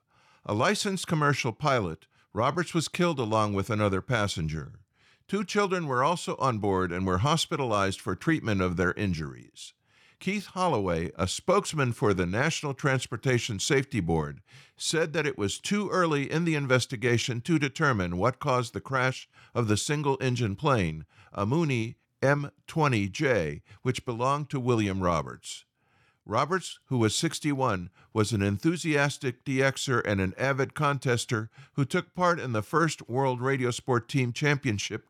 a licensed commercial pilot, Roberts was killed along with another passenger. Two children were also on board and were hospitalized for treatment of their injuries. Keith Holloway, a spokesman for the National Transportation Safety Board, said that it was too early in the investigation to determine what caused the crash of the single engine plane, a Mooney M20J, which belonged to William Roberts. Roberts, who was 61, was an enthusiastic DXer and an avid contester who took part in the first World Radio Sport Team Championship